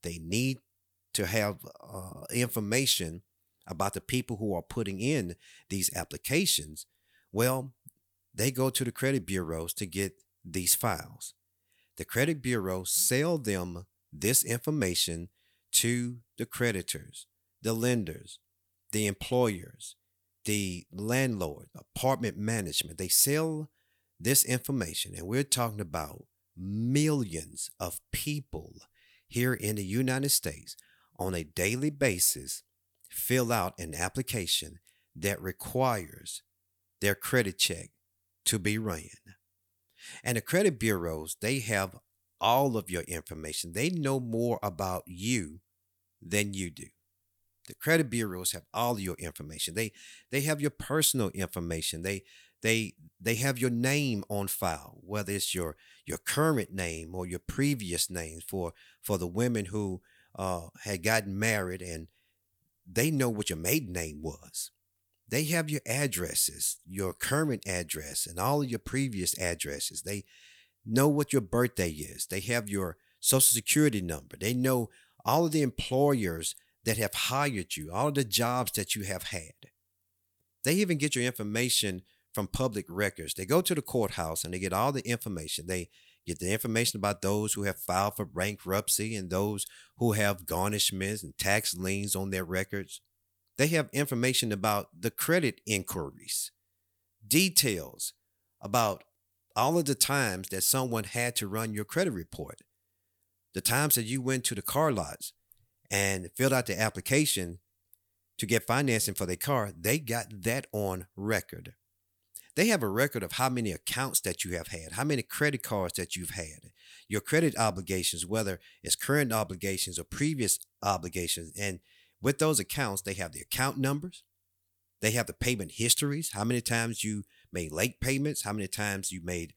they need to have uh, information about the people who are putting in these applications, well, they go to the credit bureaus to get these files. The credit bureaus sell them this information to the creditors, the lenders, the employers the landlord, apartment management, they sell this information and we're talking about millions of people here in the United States on a daily basis fill out an application that requires their credit check to be run. And the credit bureaus, they have all of your information. They know more about you than you do. The credit bureaus have all your information. They they have your personal information. They they, they have your name on file, whether it's your, your current name or your previous name for, for the women who uh, had gotten married and they know what your maiden name was. They have your addresses, your current address, and all of your previous addresses. They know what your birthday is. They have your social security number. They know all of the employers. That have hired you, all of the jobs that you have had. They even get your information from public records. They go to the courthouse and they get all the information. They get the information about those who have filed for bankruptcy and those who have garnishments and tax liens on their records. They have information about the credit inquiries, details about all of the times that someone had to run your credit report, the times that you went to the car lots. And filled out the application to get financing for their car, they got that on record. They have a record of how many accounts that you have had, how many credit cards that you've had, your credit obligations, whether it's current obligations or previous obligations. And with those accounts, they have the account numbers, they have the payment histories, how many times you made late payments, how many times you made